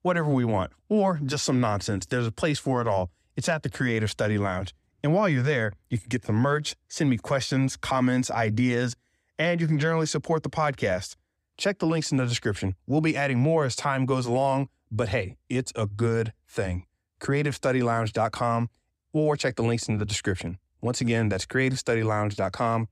whatever we want or just some nonsense there's a place for it all it's at the creative study lounge and while you're there you can get the merch send me questions comments ideas and you can generally support the podcast check the links in the description we'll be adding more as time goes along but hey it's a good thing creativestudylounge.com or check the links in the description once again that's creativestudylounge.com